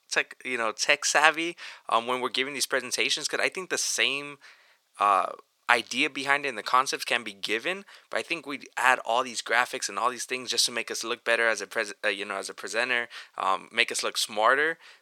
tech you know tech savvy um when we're giving these presentations because i think the same uh idea behind it and the concepts can be given but i think we add all these graphics and all these things just to make us look better as a pre- uh, you know as a presenter um, make us look smarter